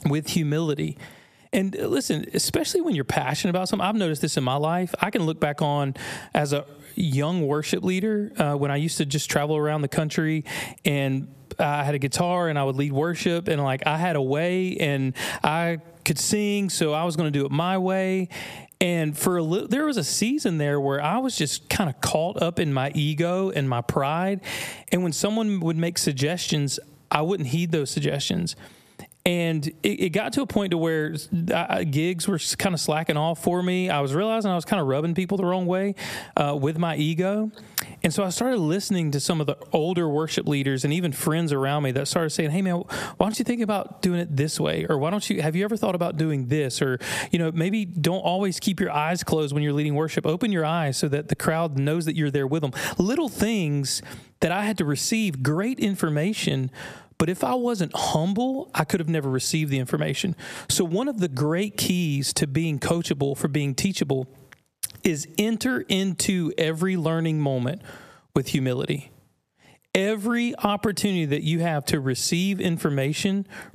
With humility. And listen, especially when you're passionate about something, I've noticed this in my life. I can look back on as a young worship leader uh, when I used to just travel around the country and I had a guitar and I would lead worship and like I had a way and I could sing. So I was going to do it my way. And for a little, there was a season there where I was just kind of caught up in my ego and my pride. And when someone would make suggestions, I wouldn't heed those suggestions. And it got to a point to where gigs were kind of slacking off for me. I was realizing I was kind of rubbing people the wrong way uh, with my ego, and so I started listening to some of the older worship leaders and even friends around me that started saying, "Hey man, why don't you think about doing it this way? Or why don't you? Have you ever thought about doing this? Or you know, maybe don't always keep your eyes closed when you're leading worship. Open your eyes so that the crowd knows that you're there with them. Little things that I had to receive great information." but if i wasn't humble i could have never received the information so one of the great keys to being coachable for being teachable is enter into every learning moment with humility every opportunity that you have to receive information